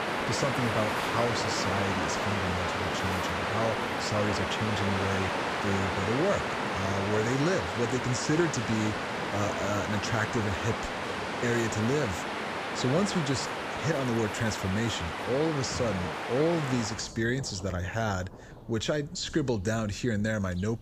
to something about how society is fundamentally changing how saudis are changing the way they go to work uh, where they live what they consider to be uh, uh, an attractive and hip area to live so once we just hit on the word transformation all of a sudden all of these experiences that i had which i scribbled down here and there in my